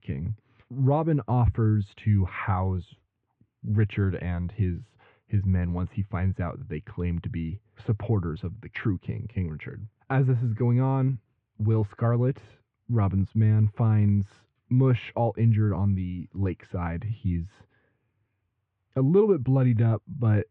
king. Robin offers to house Richard and his his men once he finds out that they claim to be supporters of the true King King Richard. As this is going on, Will Scarlet, Robin's man, finds Mush all injured on the lakeside. He's a little bit bloodied up, but